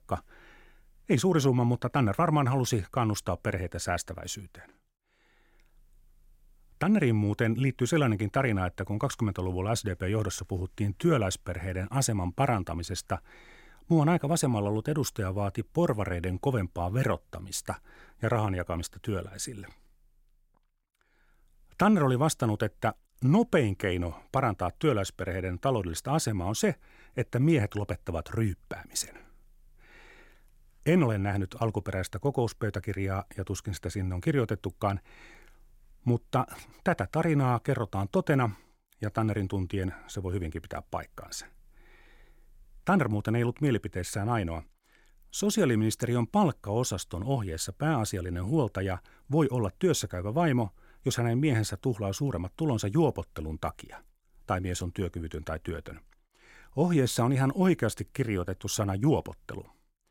Ei suuri summa, mutta Tanner varmaan halusi kannustaa perheitä säästäväisyyteen. Tanneriin muuten liittyy sellainenkin tarina, että kun 20-luvulla SDP-johdossa puhuttiin työläisperheiden aseman parantamisesta, muun aika vasemmalla ollut edustaja vaati porvareiden kovempaa verottamista ja rahan jakamista työläisille. Tanner oli vastannut, että nopein keino parantaa työläisperheiden taloudellista asemaa on se, että miehet lopettavat ryyppäämisen. En ole nähnyt alkuperäistä kokouspöytäkirjaa ja tuskin sitä sinne on kirjoitettukaan, mutta tätä tarinaa kerrotaan totena ja Tannerin tuntien se voi hyvinkin pitää paikkaansa. Tanner muuten ei ollut mielipiteessään ainoa. Sosiaaliministeriön palkkaosaston ohjeessa pääasiallinen huoltaja voi olla työssäkäyvä vaimo, jos hänen miehensä tuhlaa suuremmat tulonsa juopottelun takia. Tai mies on työkyvytön tai työtön. Ohjeessa on ihan oikeasti kirjoitettu sana juopottelu.